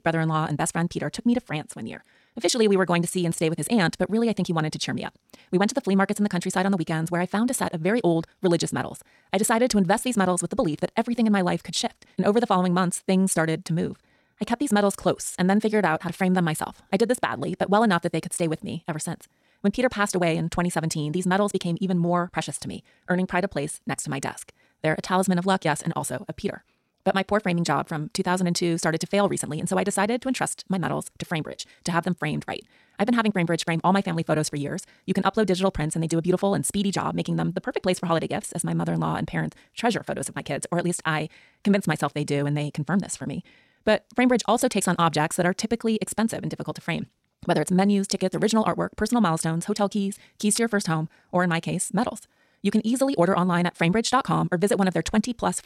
brother in law and best friend Peter took me to France one year. Officially, we were going to see and stay with his aunt, but really, I think he wanted to cheer me up. We went to the flea markets in the countryside on the weekends where I found a set of very old religious medals. I decided to invest these medals with the belief that everything in my life could shift, and over the following months, things started to move. I kept these medals close and then figured out how to frame them myself. I did this badly, but well enough that they could stay with me ever since. When Peter passed away in 2017, these medals became even more precious to me, earning pride of place next to my desk. They're a talisman of luck, yes, and also of Peter. But my poor framing job from 2002 started to fail recently, and so I decided to entrust my medals to Framebridge to have them framed right. I've been having Framebridge frame all my family photos for years. You can upload digital prints, and they do a beautiful and speedy job, making them the perfect place for holiday gifts. As my mother-in-law and parents treasure photos of my kids, or at least I convince myself they do, and they confirm this for me. But FrameBridge also takes on objects that are typically expensive and difficult to frame, whether it's menus, tickets, original artwork, personal milestones, hotel keys, keys to your first home, or in my case, medals. You can easily order online at framebridge.com or visit one of their 20 plus